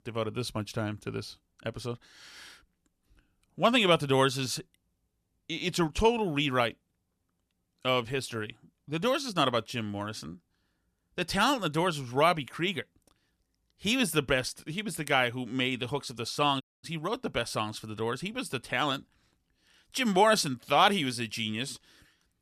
devoted this much time to this episode. One thing about the Doors is, it's a total rewrite of history the doors is not about jim morrison the talent in the doors was robbie krieger he was the best he was the guy who made the hooks of the songs he wrote the best songs for the doors he was the talent jim morrison thought he was a genius